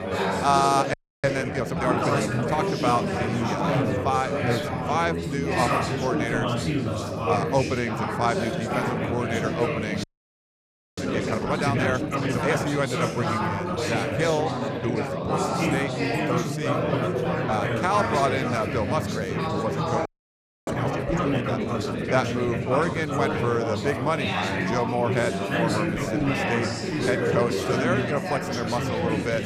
Uh and then you know, some of the articles. But he talked about the uh five there's five new offensive coordinators. Uh, openings and five new defensive coordinator openings, and gave kind of a rundown there. So ASU ended up bringing in Zach Hill, who was the Boise State OC. Uh, Cal brought in uh, Bill Musgrave, who wasn't coaching last year, but you know, like that that move. Oregon went for the big money hire, Joe Moorhead, the former Mississippi State head coach. So they're you know flexing their muscle a little bit.